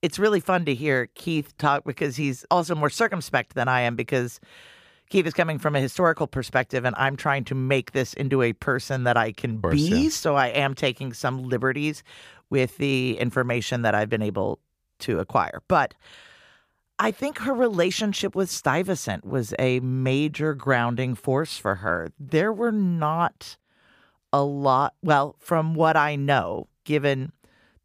it's really fun to hear keith talk because he's also more circumspect than i am because keith is coming from a historical perspective and i'm trying to make this into a person that i can course, be yeah. so i am taking some liberties with the information that i've been able to acquire but i think her relationship with stuyvesant was a major grounding force for her there were not a lot well from what i know given